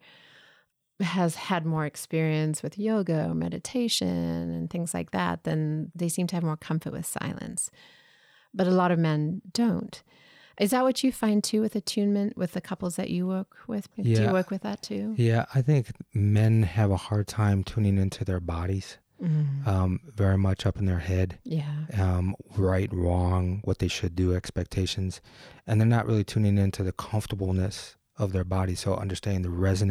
has had more experience with yoga or meditation and things like that, then they seem to have more comfort with silence. But a lot of men don't. Is that what you find too with attunement with the couples that you work with? Do yeah. you work with that too? Yeah, I think men have a hard time tuning into their bodies mm-hmm. um, very much up in their head. Yeah. Um, right, wrong, what they should do, expectations. And they're not really tuning into the comfortableness of their body. So, understanding the